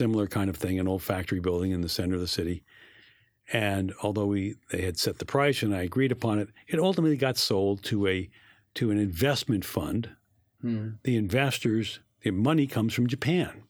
kind of thing an old factory building in the center of the city and although we they had set the price and I agreed upon it it ultimately got sold to a to an investment fund mm-hmm. the investors the money comes from Japan